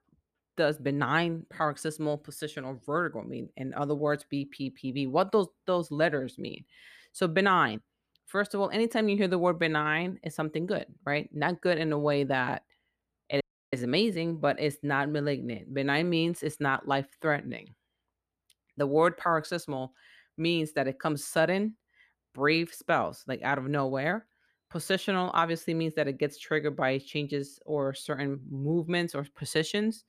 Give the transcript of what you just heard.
does benign paroxysmal positional vertigo mean in other words bppv what those those letters mean so benign first of all anytime you hear the word benign it's something good right not good in a way that it is amazing but it's not malignant benign means it's not life-threatening the word paroxysmal means that it comes sudden brave spells like out of nowhere Positional obviously means that it gets triggered by changes or certain movements or positions.